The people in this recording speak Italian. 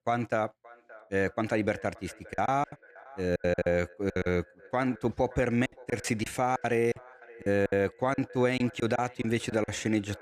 quanta, eh, quanta libertà artistica ha, eh, eh, quanto può permettersi di fare. Eh, quanto è inchiodato invece dalla